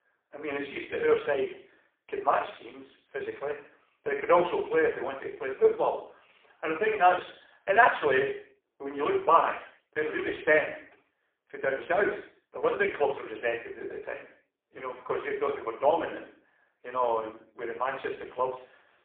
I mean, it's just that our side could match teams physically, but it could also play if they wanted to play football. And I think that's, and actually, when you look back, it really stemmed for down south. The London clubs were resented at the time, you know, because they thought they were dominant, you know, and with the Manchester clubs.